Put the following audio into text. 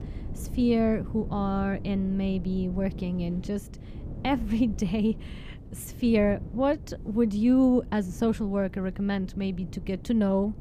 sphere who are in maybe working in just everyday sphere what would you as a social worker recommend maybe to get to know